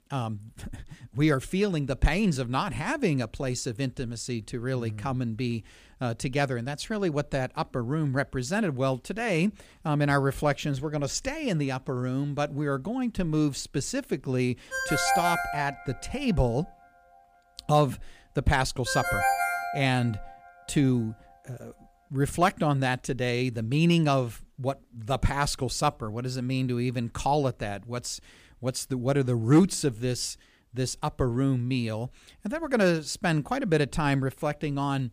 um, we are feeling the pains of not having a place of intimacy to really mm-hmm. come and be uh, together, and that's really what that upper room represented. Well, today, um, in our reflections, we're going to stay in the upper room, but we are going to move specifically to stop at the table of the Paschal Supper, and to uh, reflect on that today. The meaning of what the Paschal Supper? What does it mean to even call it that? What's What's the what are the roots of this this upper room meal? And then we're going to spend quite a bit of time reflecting on,